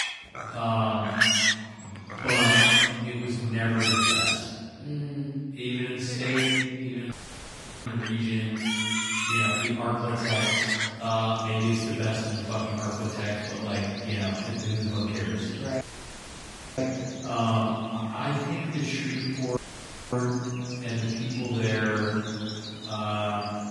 um, but it was never the best. Mm. Even in the state, even in the region, you know the Arklatex, Uh Maybe it's the best in the fucking Arklatex, but like you know, who the fuck cares? Right. Um, I think that Shreveport and the people there